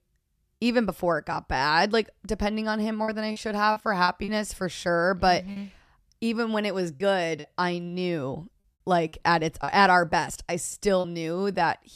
even before it got bad, like depending on him more than I should have for happiness for sure. But mm-hmm. Even when it was good, I knew, like at its at our best, I still knew that